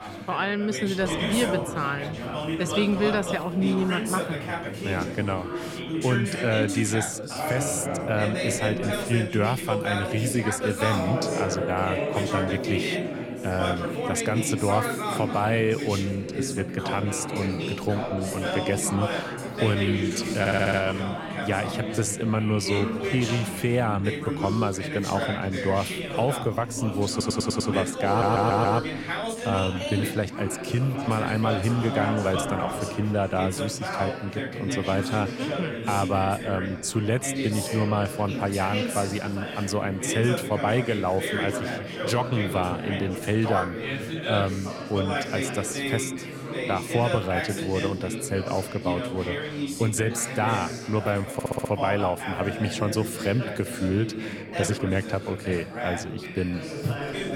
Vor allem müssen sie das Bier bezahlen. Deswegen will das ja auch nie jemand machen. Ja, genau. Und äh, dieses Fest ähm, ist halt in vielen Dörfern ein riesiges Event. Also da kommt dann wirklich äh, das ganze Dorf vorbei und es wird getanzt und getrunken und gegessen. Und ähm, ja, ich habe das immer nur so peripher mitbekommen. Also ich bin auch in einem Dorf aufgewachsen, wo es sowas gab. Ähm, bin vielleicht als Kind mal einmal hingegangen, weil es dann auch für Kinder da Süßigkeiten gibt und so weiter. Mhm. Aber ähm, zuletzt bin ich nur mal vor ein paar Jahren quasi an, an so einem Zelt vorbeigelaufen, als ich joggen war in den Feldern ähm, und als das Fest, da vorbereitet wurde und das Zelt aufgebaut wurde und selbst da nur beim vorbeilaufen habe ich mich schon so fremd gefühlt, dass ich gemerkt habe, okay, also ich bin